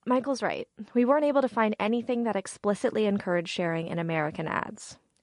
michael's right we weren't able to find anything that explicitly encouraged sharing in american ads